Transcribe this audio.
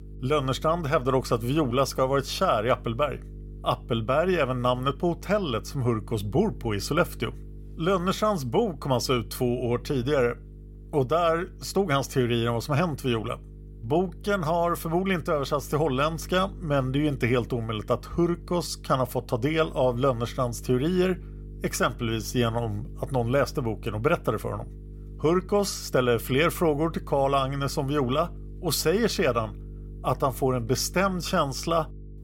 Lönnerstrand hävdar också att Viola ska ha varit kär i Appelberg. Appelberg är även namnet på hotellet som Hurkos bor på i Sollefteå. Lönnerstrands bok kom alltså ut två år tidigare och där stod hans teorier om vad som har hänt Viola. Boken har förmodligen inte översatts till holländska men det är ju inte helt omöjligt att Hurkos kan ha fått ta del av Lönnerstrands teorier exempelvis genom att någon läste boken och berättade för honom. Hurkos ställer fler frågor till Karl Agnes om Viola och säger sedan att han får en bestämd känsla